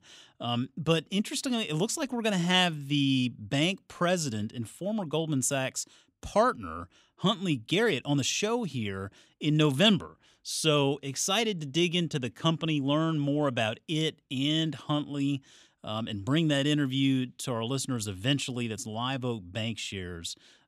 um, but interestingly it looks like we're going to have the bank president and former goldman sachs Partner Huntley Garriott on the show here in November. So excited to dig into the company, learn more about it and Huntley, um, and bring that interview to our listeners eventually. That's Live Oak Bank Shares,